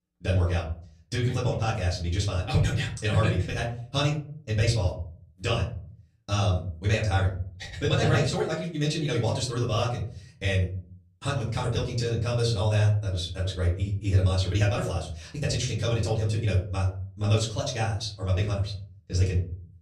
doesn't work out. Dude could flip on a podcast and be just fine. Oh no doubt. In a heartbeat. but at hunting and baseball done. Um we may have to hire him. But wasn't that great story like you you mentioned, you know, he walked us through the buck and and hunting with Connor Pilkington and Cumbus and all that—that that was that was great. He he hit a monster, but he had butterflies. I think that's interesting. Cohen had told him to, you know, my my most clutch guys are my big hunters because they can